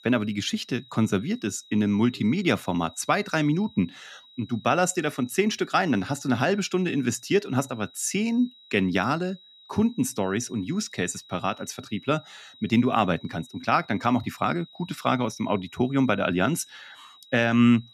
Wenn aber die Geschichte konserviert ist in einem Multimedia-Format, zwei, drei Minuten, und du ballerst dir davon zehn Stück rein, dann hast du eine halbe Stunde investiert und hast aber zehn geniale. Kundenstories und Use-Cases parat als Vertriebler, mit denen du arbeiten kannst. Und klar, dann kam auch die Frage, gute Frage aus dem Auditorium bei der Allianz. Ähm